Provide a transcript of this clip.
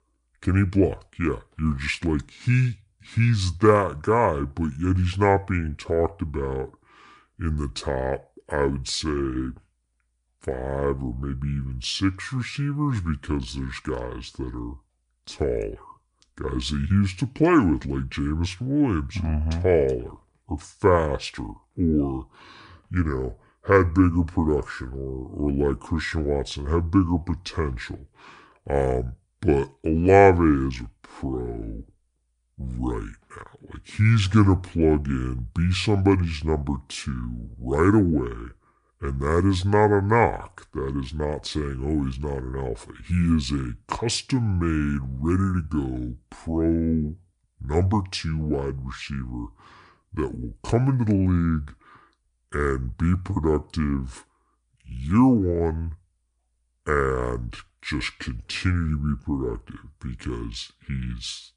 can he block? Yeah. You're just like he he's that guy, but yet he's not being talked about in the top, I would say, five or maybe even six receivers because there's guys that are taller, guys that he used to play with, like Jamison Williams mm-hmm. taller or faster, or you know, had bigger production, or or like Christian Watson, have bigger potential. Um, but Alave is a pro right now. Like he's gonna plug in, be somebody's number two right away and that is not a knock that is not saying oh he's not an alpha he is a custom made ready to go pro number 2 wide receiver that will come into the league and be productive year 1 and just continue to be productive because he's